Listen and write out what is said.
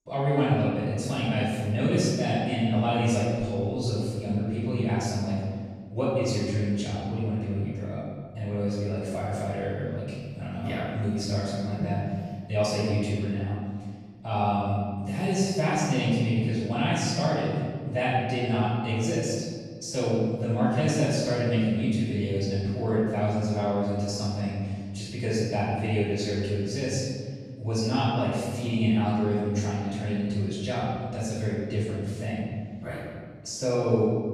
i'll rewind a little bit it's funny i've noticed that in a lot of these like polls of younger people you ask them like what is your dream job what do you want to be when you grow up and it would always be like firefighter or like i don't know yeah. movie star or something mm-hmm. like that they all say youtuber now um, that is fascinating to me because when i started that did not exist so the marquez that started making youtube videos and poured thousands of hours into something just because that video deserved to exist was not like feeding an algorithm trying to turn it into his job. That's a very different thing. Right. So,